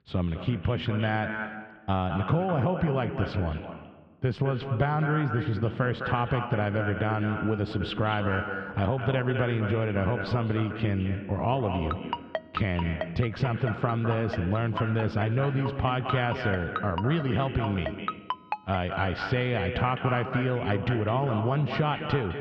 So I'm going to keep pushing that. Uh, Nicole, I hope you like this one. This was boundaries. This was the first topic that I've ever done with a subscriber. I hope that everybody enjoyed it. I hope somebody can, or all of you, can take something from this and learn from this. I know these podcasts are are really helping me. I I say I talk what I feel. I do it all in one shot too.